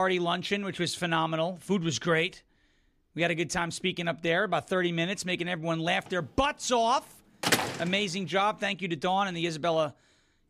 luncheon, which was phenomenal. Food was great. We had a good time speaking up there, about 30 minutes, making everyone laugh their butts off. Amazing job. Thank you to Dawn and the Isabella